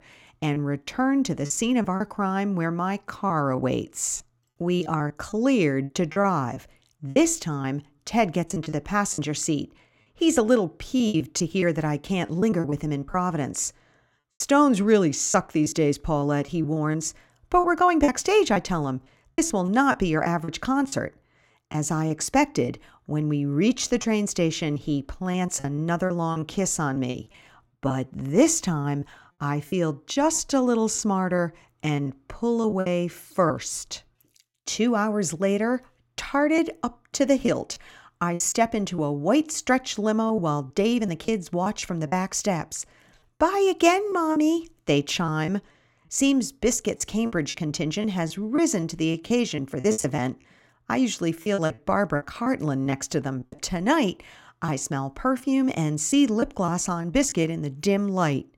and return to the scene of our crime where my car awaits. We are cleared to drive. This time, Ted gets into the passenger seat. He's a little peeved to hear that I can't linger with him in Providence. Stones really suck these days, Paulette, he warns. But we're going backstage, I tell him. This will not be your average concert. As I expected, when we reach the train station, he plants another long kiss on me. But this time, I feel just a little smarter and pull away first. Two hours later, tarted up to the hilt, I step into a white stretch limo while Dave and the kids watch from the back steps. Bye again, Mommy! They chime. Seems Biscuit's Cambridge contingent has risen to the occasion for this event. I usually feel like Barbara Cartland next to them, but tonight I smell perfume and see lip gloss on biscuit in the dim light.